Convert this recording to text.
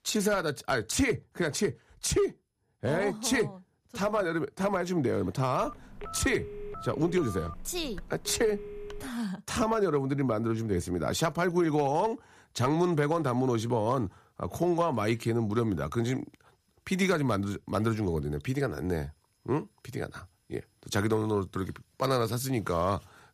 치사하다, 아, 치, 그냥 치, 치, 예, 치, 다만 여러분, 다만 해주면 돼요, 여 다, 치, 자온 뛰어주세요. 치, 아, 치. 타. 타만 여러분들이 만들어주면 시 되겠습니다. #8910 장문 100원, 단문 50원. 아, 콩과 마이키는 무료입니다. 그건 지금 PD가 지금 만들, 만들어준 거거든요. PD가 낫네. 응? PD가 나. 예. 자기 돈으로 이렇게 바나나 샀으니까